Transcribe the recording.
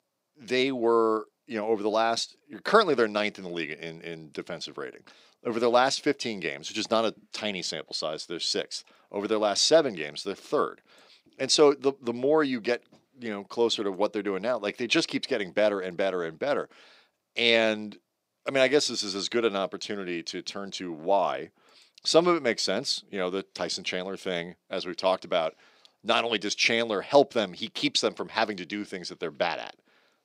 they were you know over the last currently they're ninth in the league in in defensive rating over their last fifteen games, which is not a tiny sample size. They're sixth over their last seven games, they're third, and so the the more you get you know closer to what they're doing now like they just keeps getting better and better and better and i mean i guess this is as good an opportunity to turn to why some of it makes sense you know the tyson chandler thing as we've talked about not only does chandler help them he keeps them from having to do things that they're bad at